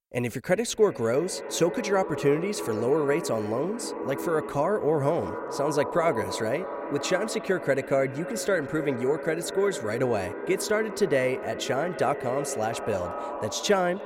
And if your credit score grows, so could your opportunities for lower rates on loans, like for a car or home. Sounds like progress, right? With Chime Secure Credit Card, you can start improving your credit scores right away. Get started today at chime.com/build. That's